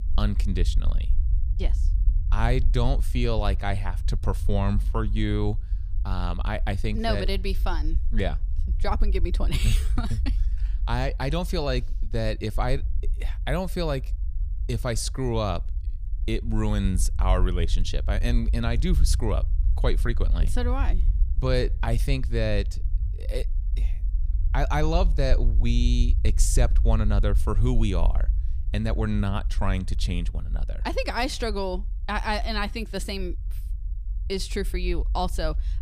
unconditionally. Yes. I don't feel like I have to perform for you. Um, I, I think no, that, but it'd be fun. Yeah. Drop and give me twenty. I, I don't feel like that. If I, I don't feel like if I screw up. It ruins our relationship. I, and, and I do screw up quite frequently. So do I. But I think that it, I, I love that we accept one another for who we are and that we're not trying to change one another. I think I struggle. I, I, and I think the same f- is true for you also.